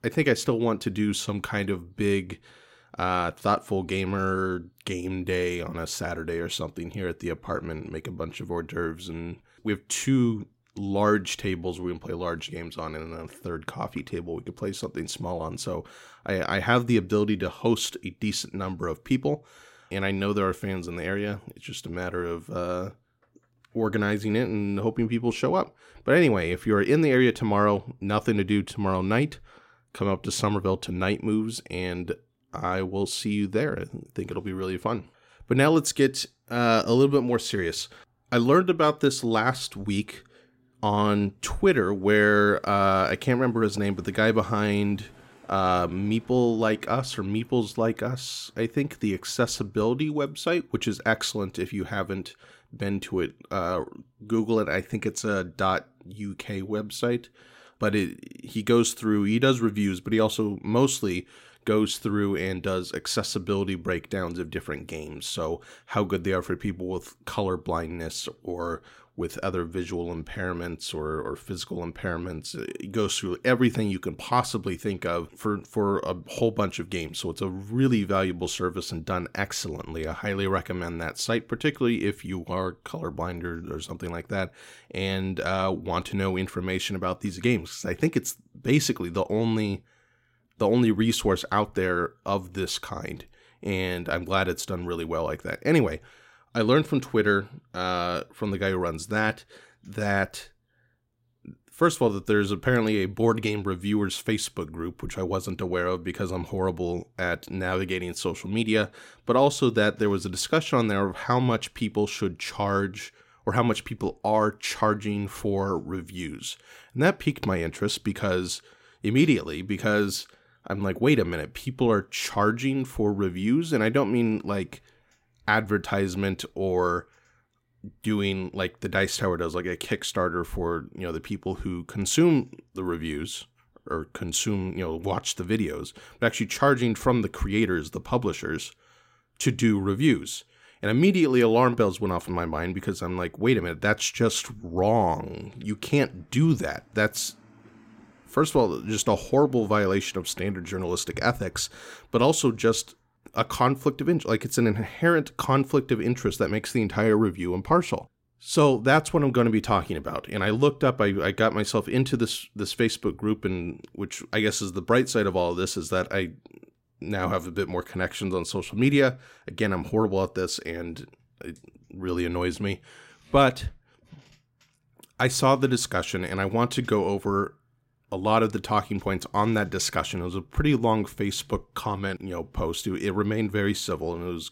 I think I still want to do some kind of big. Uh, Thoughtful gamer game day on a Saturday or something here at the apartment. Make a bunch of hors d'oeuvres, and we have two large tables we can play large games on, and a third coffee table we can play something small on. So I, I have the ability to host a decent number of people, and I know there are fans in the area. It's just a matter of uh, organizing it and hoping people show up. But anyway, if you're in the area tomorrow, nothing to do tomorrow night. Come up to Somerville tonight, moves and. I will see you there. I think it'll be really fun. But now let's get uh, a little bit more serious. I learned about this last week on Twitter, where uh, I can't remember his name, but the guy behind uh, Meeple Like Us or Meeples Like Us, I think, the accessibility website, which is excellent. If you haven't been to it, uh, Google it. I think it's a .uk website. But it, he goes through. He does reviews, but he also mostly goes through and does accessibility breakdowns of different games so how good they are for people with color blindness or with other visual impairments or, or physical impairments it goes through everything you can possibly think of for, for a whole bunch of games so it's a really valuable service and done excellently i highly recommend that site particularly if you are colorblind or, or something like that and uh, want to know information about these games i think it's basically the only the only resource out there of this kind. And I'm glad it's done really well like that. Anyway, I learned from Twitter, uh, from the guy who runs that, that first of all, that there's apparently a board game reviewers Facebook group, which I wasn't aware of because I'm horrible at navigating social media, but also that there was a discussion on there of how much people should charge or how much people are charging for reviews. And that piqued my interest because immediately, because I'm like wait a minute people are charging for reviews and I don't mean like advertisement or doing like the Dice Tower does like a kickstarter for you know the people who consume the reviews or consume you know watch the videos but actually charging from the creators the publishers to do reviews and immediately alarm bells went off in my mind because I'm like wait a minute that's just wrong you can't do that that's First of all, just a horrible violation of standard journalistic ethics, but also just a conflict of interest. Like it's an inherent conflict of interest that makes the entire review impartial. So that's what I'm going to be talking about. And I looked up. I, I got myself into this this Facebook group, and which I guess is the bright side of all of this is that I now have a bit more connections on social media. Again, I'm horrible at this, and it really annoys me. But I saw the discussion, and I want to go over a lot of the talking points on that discussion it was a pretty long facebook comment you know post it remained very civil and it was